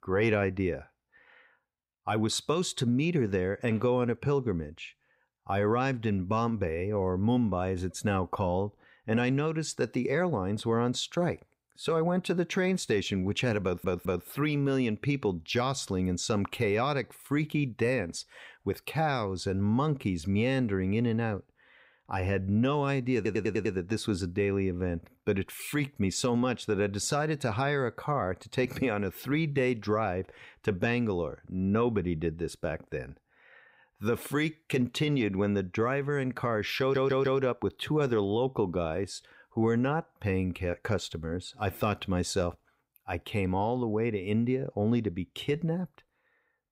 great idea. I was supposed to meet her there and go on a pilgrimage. I arrived in Bombay, or Mumbai as it's now called, and I noticed that the airlines were on strike. So I went to the train station, which had about three million people jostling in some chaotic, freaky dance with cows and monkeys meandering in and out. I had no idea that this was a daily event, but it freaked me so much that I decided to hire a car to take me on a three day drive to Bangalore. Nobody did this back then. The freak continued when the driver and car showed up with two other local guys who were not paying ca- customers. I thought to myself, I came all the way to India only to be kidnapped?